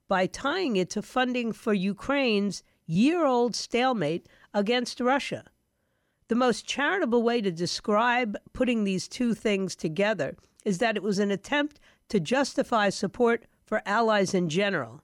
by tying it to funding for Ukraine's year old stalemate against Russia. The most charitable way to describe putting these two things together is that it was an attempt to justify support for allies in general